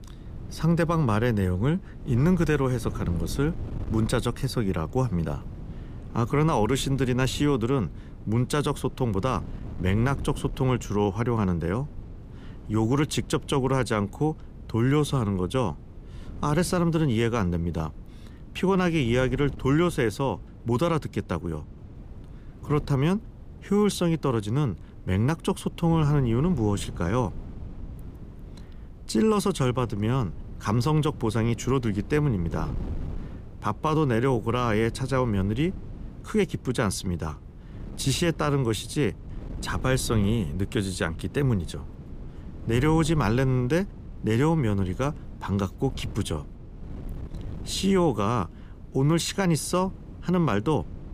상대방 말의 내용을 있는 그대로 해석하는 것을 문자적 해석이라고 합니다. 아 그러나 어르신들이나 시어들은 문자적 소통보다 맥락적 소통을 주로 활용하는데요. 요구를 직접적으로 하지 않고 돌려서 하는 거죠. 아랫 사람들은 이해가 안 됩니다. 피곤하게 이야기를 돌려서 해서 못 알아듣겠다고요. 그렇다면 효율성이 떨어지는 맥락적 소통을 하는 이유는 무엇일까요? 찔러서 절 받으면 감성적 보상이 줄어들기 때문입니다. 바빠도 내려오거라 아예 찾아온 며느리 크게 기쁘지 않습니다. 지시에 따른 것이지 자발성이 느껴지지 않기 때문이죠. 내려오지 말랬는데 내려온 며느리가 반갑고 기쁘죠. CEO가 오늘 시간 있어 하는 말도